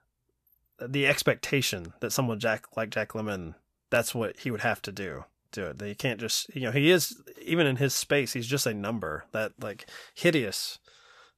the expectation that someone jack like jack lemon that's what he would have to do do it they can't just you know he is even in his space he's just a number that like hideous